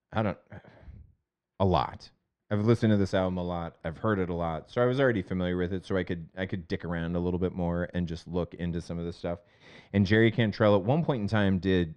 I don't, a lot. I've listened to this album a lot. I've heard it a lot, so I was already familiar with it. So I could I could dick around a little bit more and just look into some of this stuff. And Jerry Cantrell, at one point in time, did